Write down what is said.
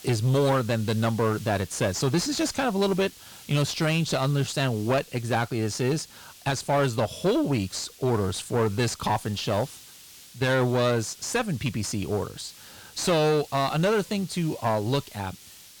is more than the number that it says so this is just kind of a little bit you know strange to understand what exactly this is as far as the whole weeks orders for this coffin shelf there was seven ppc orders so uh, another thing to uh, look at